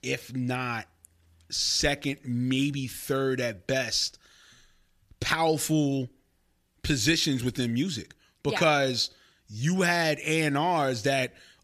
if not second, maybe third at best, powerful positions within music because yeah. you had A and Rs that